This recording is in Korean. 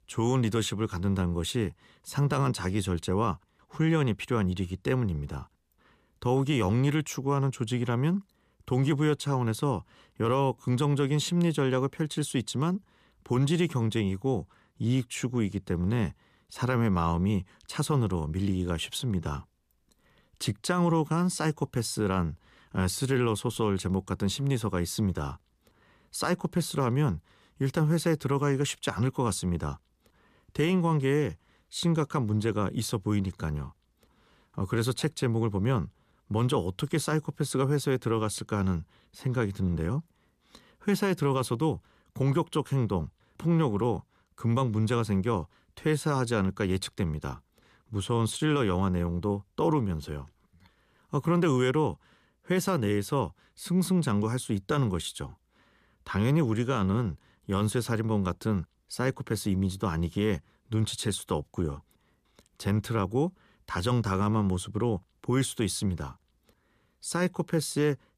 좋은 리더십을 갖는다는 것이 상당한 자기 절제와 훈련이 필요한 일이기 때문입니다. 더욱이 영리를 추구하는 조직이라면 동기부여 차원에서 여러 긍정적인 심리 전략을 펼칠 수 있지만 본질이 경쟁이고 이익 추구이기 때문에 사람의 마음이 차선으로 밀리기가 쉽습니다. 직장으로 간 사이코패스란 스릴러 소설 제목 같은 심리서가 있습니다. 사이코패스라면 일단 회사에 들어가기가 쉽지 않을 것 같습니다. 대인관계에 심각한 문제가 있어 보이니까요. 그래서 책 제목을 보면 먼저 어떻게 사이코패스가 회사에 들어갔을까 하는 생각이 드는데요. 회사에 들어가서도 공격적 행동, 폭력으로 금방 문제가 생겨 퇴사하지 않을까 예측됩니다. 무서운 스릴러 영화 내용도 떠오르면서요. 그런데 의외로 회사 내에서 승승장구할 수 있다는 것이죠. 당연히 우리가 아는 연쇄 살인범 같은 사이코패스 이미지도 아니기에 눈치챌 수도 없고요. 젠틀하고 다정다감한 모습으로 보일 수도 있습니다. 사이코패스의